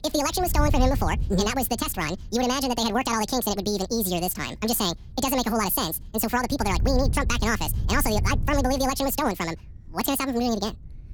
if the election was stolen from him before, mm-hmm. and that was the test run, you would imagine that they had worked out all the kinks and it would be even easier this time. I'm just saying, it doesn't make a whole lot of sense. And so, for all the people that are like, we need Trump back in office, and also, the, I firmly believe the election was stolen from him, what's going to stop him from doing it again?